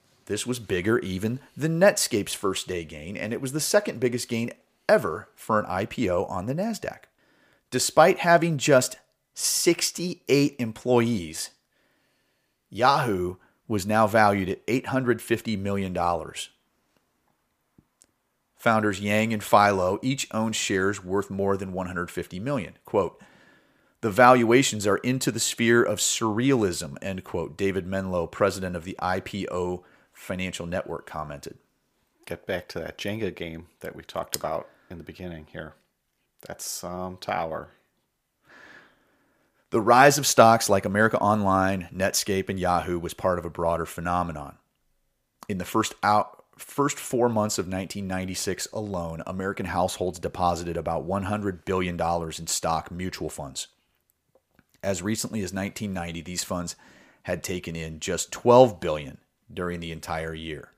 This was bigger even than Netscape's first day gain, and it was the second biggest gain ever for an IPO on the NASDAQ. Despite having just 68 employees. Yahoo was now valued at 850 million dollars. Founders Yang and Philo each own shares worth more than 150 million. Quote, the valuations are into the sphere of surrealism, end quote. David Menlo, president of the IPO Financial Network, commented. Get back to that Jenga game that we talked about in the beginning here. That's some um, tower the rise of stocks like america online netscape and yahoo was part of a broader phenomenon in the first, out, first four months of 1996 alone american households deposited about 100 billion dollars in stock mutual funds as recently as 1990 these funds had taken in just 12 billion during the entire year